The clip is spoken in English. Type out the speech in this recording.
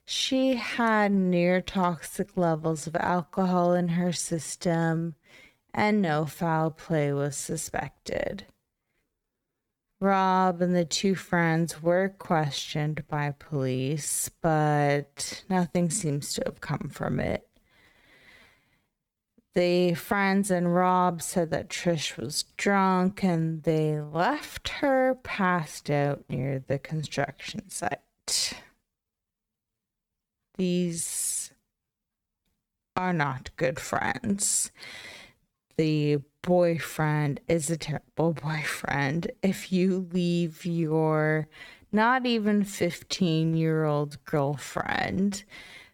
She had near toxic levels of alcohol in her system, and no foul play was suspected. Rob and the two friends were questioned by police, but nothing seems to have come from it. The friends and Rob said that Trish was drunk and they left her passed out near the construction site. These are not good friends the boyfriend is a terrible boyfriend if you leave your not even 15-year-old girlfriend